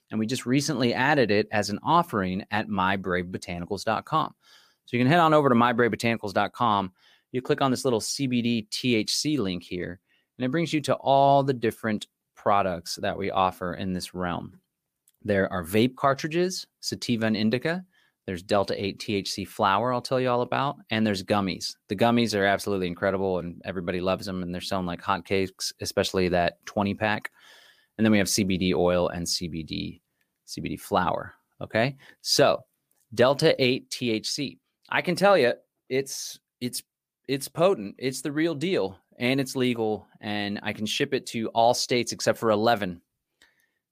And we just recently added it as an offering at mybravebotanicals.com. So you can head on over to mybravebotanicals.com. You click on this little CBD THC link here, and it brings you to all the different products that we offer in this realm there are vape cartridges sativa and indica there's delta 8 thc flower i'll tell you all about and there's gummies the gummies are absolutely incredible and everybody loves them and they're selling like hot cakes especially that 20 pack and then we have cbd oil and cbd cbd flower okay so delta 8 thc i can tell you it's it's it's potent it's the real deal and it's legal and i can ship it to all states except for 11